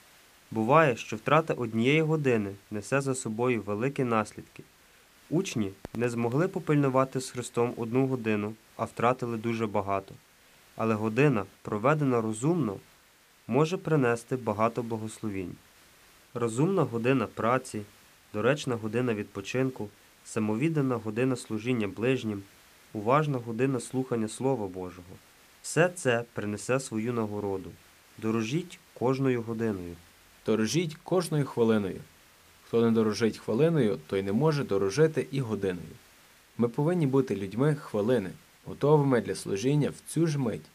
Буває, що втрата однієї години несе за собою великі наслідки, учні не змогли попильнувати з Христом одну годину, а втратили дуже багато, але година, проведена розумно, може принести багато благословінь. Розумна година праці, доречна година відпочинку, самовіддана година служіння ближнім, уважна година слухання Слова Божого. Все це принесе свою нагороду дорожіть кожною годиною. Дорожіть кожною хвилиною. Хто не дорожить хвилиною, той не може дорожити і годиною. Ми повинні бути людьми хвилини, готовими для служіння в цю ж